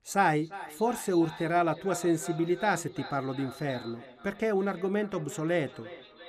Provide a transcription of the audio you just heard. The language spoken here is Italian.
sai, forse urterà la tua sensibilità se ti parlo d'inferno, perché è un argomento obsoleto,